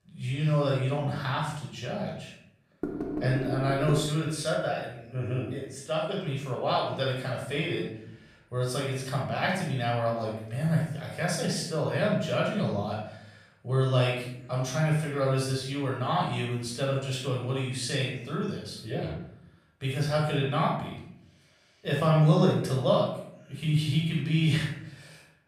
you know that you don't have to judge. And and I know Sue had said that and mm-hmm. it stuck with me for a while, but then it kind of faded where it's like it's come back to me now where I'm like, Man, I I guess I still am judging a lot. Where like I'm trying to figure out is this you or not you instead of just going, What are you saying through this? Yeah. Because how could it not be? If I'm willing to look, he he can be